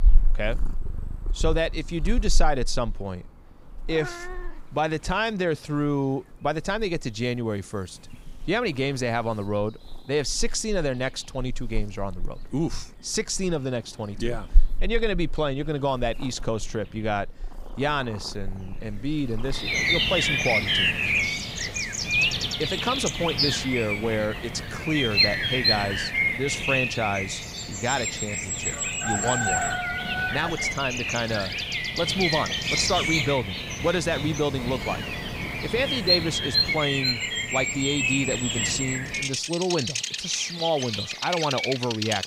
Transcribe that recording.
Okay, so that if you do decide at some point, if by the time they're through, by the time they get to January 1st, do you have any games they have on the road? They have 16 of their next 22 games are on the road. Oof. 16 of the next 22. Yeah. And you're going to be playing, you're going to go on that East Coast trip. You got Giannis and, and Bede and this you going you'll play some quality teams. If it comes a point this year where it's clear that hey guys, this franchise you got a championship. You won one. Now it's time to kind of let's move on. Let's start rebuilding. What does that rebuilding look like? If Anthony Davis is playing like the ad that we've been seeing in this little window it's a small window so i don't want to